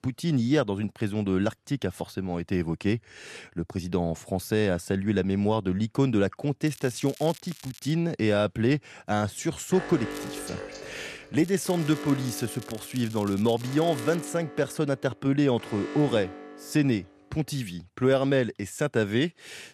Poutine, hier dans une prison de l'Arctique a forcément été évoquée. Le président français a salué la mémoire de l'icône de la contestation anti-Poutine et a appelé à un sursaut collectif. Les descentes de police se poursuivent dans le Morbihan. 25 personnes interpellées entre Auray, Séné, Pontivy, Pleuhermel et Saint-Avé